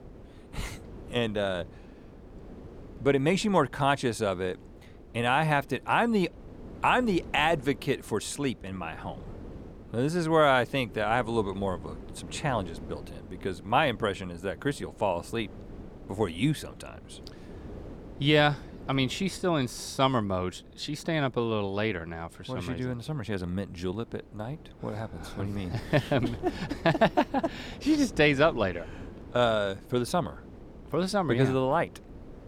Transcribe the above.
and uh, but it makes you more conscious of it and i have to i'm the i'm the advocate for sleep in my home now, this is where i think that i have a little bit more of a, some challenges built in because my impression is that christy will fall asleep before you sometimes yeah i mean she's still in summer mode she's staying up a little later now for What's some she reason she do in the summer she has a mint julep at night what happens what do you mean she just stays up later uh for the summer for the summer because yeah. of the light